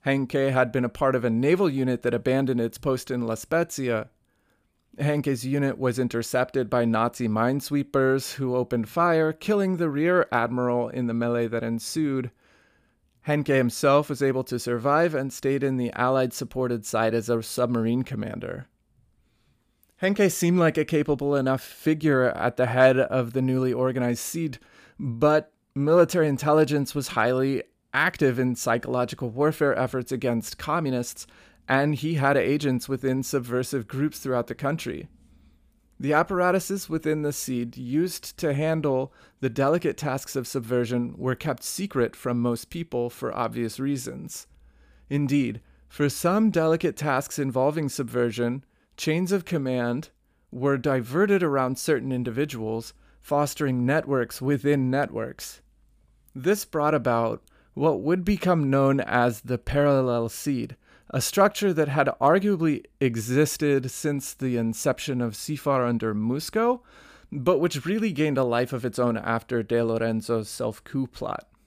Henke had been a part of a naval unit that abandoned its post in La Spezia. Henke's unit was intercepted by Nazi minesweepers who opened fire, killing the rear admiral in the melee that ensued. Henke himself was able to survive and stayed in the Allied supported side as a submarine commander. Henke seemed like a capable enough figure at the head of the newly organized SEED, but military intelligence was highly active in psychological warfare efforts against communists, and he had agents within subversive groups throughout the country. The apparatuses within the seed used to handle the delicate tasks of subversion were kept secret from most people for obvious reasons. Indeed, for some delicate tasks involving subversion, chains of command were diverted around certain individuals, fostering networks within networks. This brought about what would become known as the parallel seed a structure that had arguably existed since the inception of CIFAR under Musco, but which really gained a life of its own after De Lorenzo's self-coup plot. In